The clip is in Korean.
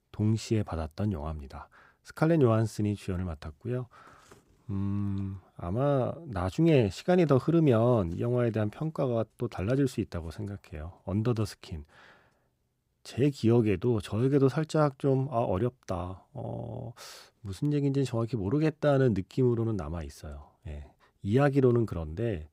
동시에 받았던 영화입니다 스칼렛 요한슨이 주연을 맡았구요 음... 아마 나중에 시간이 더 흐르면 이 영화에 대한 평가가 또 달라질 수 있다고 생각해요. 언더더스킨 제 기억에도 저에게도 살짝 좀 아, 어렵다, 어, 무슨 얘기인지 정확히 모르겠다는 느낌으로는 남아 있어요. 예. 이야기로는 그런데